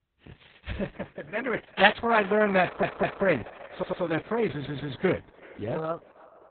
anyway, that's where I learned that phrase. So that phrase is good. Yes. Well,